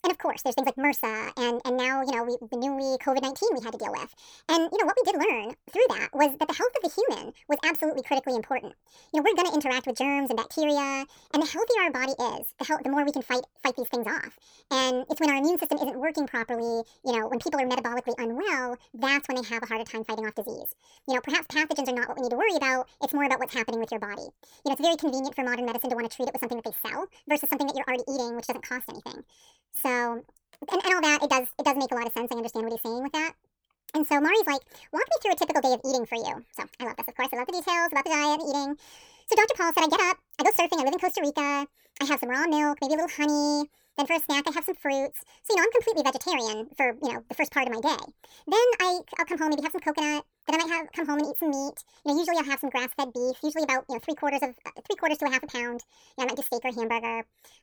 and of course there's things like mrsa and and now you know we the newly covid-19 we had to deal with and you know what we did learn through that was that the health of the human was absolutely critically important you know, we're gonna interact with germs and bacteria, and the healthier our body is, the health the more we can fight fight these things off. And it's when our immune system isn't working properly, you know, when people are metabolically unwell, that's when they have a harder time fighting off disease. You know, perhaps pathogens are not what we need to worry about, it's more about what's happening with your body you know it's very convenient for modern medicine to want to treat it with something that they sell versus something that you're already eating which doesn't cost anything so and and all that it does it does make a lot of sense I understand what he's saying with that and so mari's like walk me through a typical day of eating for you so i love this of course i love the details about the diet and the eating so dr paul said i get up i go surfing i live in costa rica I have some raw milk, maybe a little honey. Then for a snack, I have some fruits. So you know, I'm completely vegetarian for you know the first part of my day. Then I I'll come home, maybe have some coconut. Then I might have come home and eat some meat. You know, usually I'll have some grass fed beef, usually about you know three quarters of uh, three quarters to a half a pound. You know, I might do steak or hamburger,